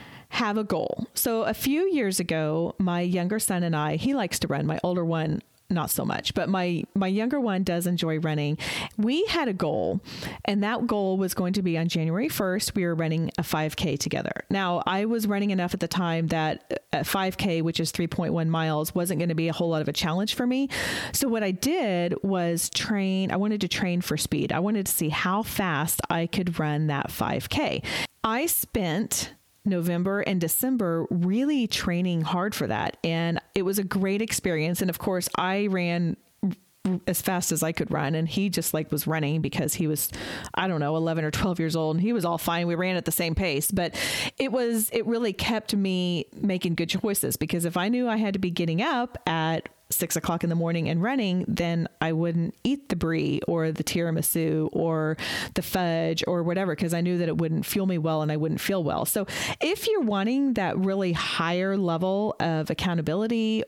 have a goal. So a few years ago, my younger son and I, he likes to run, my older one not so much, but my my younger one does enjoy running. We had a goal, and that goal was going to be on January 1st, we were running a 5K together. Now, I was running enough at the time that a 5K, which is 3.1 miles, wasn't going to be a whole lot of a challenge for me. So what I did was train, I wanted to train for speed. I wanted to see how fast I could run that 5K. I spent November and December, really training hard for that. And it was a great experience. And of course, I ran as fast as I could run. And he just like was running because he was, I don't know, 11 or 12 years old and he was all fine. We ran at the same pace, but it was, it really kept me making good choices because if I knew I had to be getting up at, Six o'clock in the morning and running, then I wouldn't eat the brie or the tiramisu or the fudge or whatever, because I knew that it wouldn't fuel me well and I wouldn't feel well. So if you're wanting that really higher level of accountability